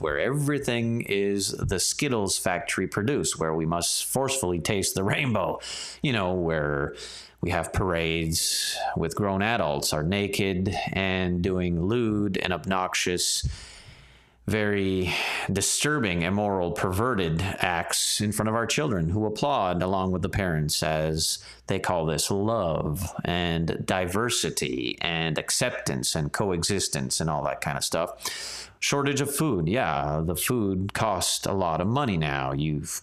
where everything is the skittles factory produced where we must forcefully taste the rainbow you know where we have parades with grown adults are naked and doing lewd and obnoxious, very disturbing, immoral, perverted acts in front of our children, who applaud along with the parents, as they call this love and diversity and acceptance and coexistence and all that kind of stuff. Shortage of food, yeah, the food costs a lot of money now. You